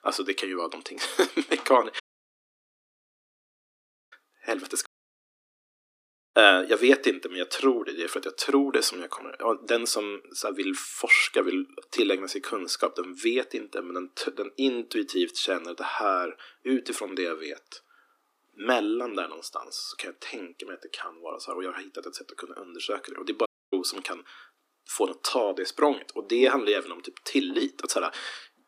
alltså det kan ju vara någonting... Helvetesgapet. Jag vet inte, men jag tror det. Det är för att jag tror det som jag kommer... Den som vill forska, vill tillägna sig kunskap, den vet inte, men den intuitivt känner det här utifrån det jag vet. Mellan där någonstans så kan jag tänka mig att det kan vara så här, och jag har hittat ett sätt att kunna undersöka det. Och det är bara tro som kan få något, ta det språnget. Och det handlar ju även om typ tillit. Att, såhär,